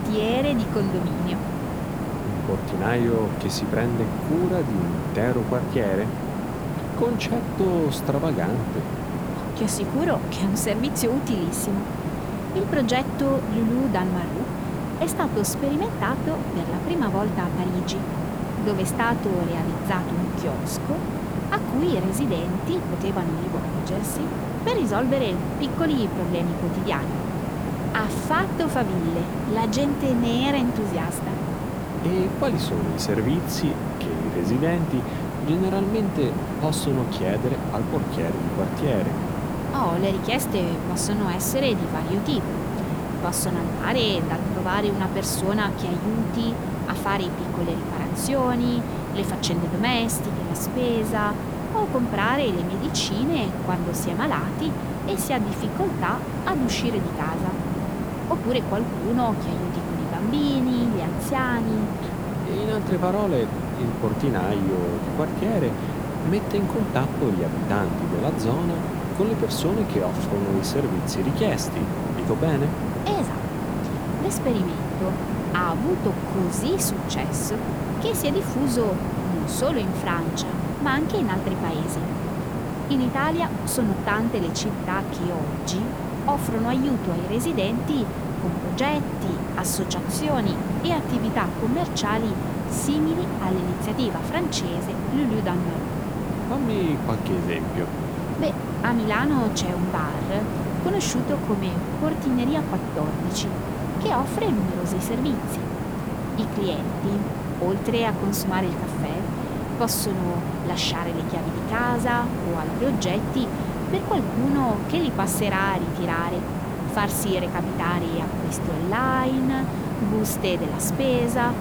di condominio. Un portinaio che si prende cura di un intero quartiere? Che concetto stravagante. Ti assicuro che è un servizio utilissimo. Il progetto Lulu Danmaru è stato sperimentato per la prima volta a Parigi, dove è stato realizzato un chiosco a cui i residenti potevano rivolgersi per risolvere piccoli problemi quotidiani. Ha fatto faville, la gente ne era entusiasta. E quali sono i servizi che i residenti generalmente possono chiedere al portiere di quartiere. Oh, le richieste possono essere di vario tipo. Possono andare dal trovare una persona che aiuti a fare piccole riparazioni, le faccende domestiche, la spesa o comprare le medicine quando si è malati e si ha difficoltà ad uscire di casa. Oppure qualcuno che aiuti con i bambini, gli anziani. In altre parole, il portinaio di quartiere mette in contatto gli abitanti della zona con le persone che offrono i servizi richiesti. Dico bene? Esatto. L'esperimento ha avuto così successo che si è diffuso non solo in Francia, ma anche in altri paesi. In Italia sono tante le città che oggi offrono aiuto ai residenti con progetti, associazioni e attività commerciali simili all'iniziativa francese Lulu Danmaru. Fammi qualche esempio. Beh, a Milano c'è un bar, conosciuto come Portineria 14, che offre numerosi servizi. I clienti, oltre a consumare il caffè, possono lasciare le chiavi di casa o altri oggetti per qualcuno che li passerà a ritirare, farsi recapitare acquisti online, buste della spesa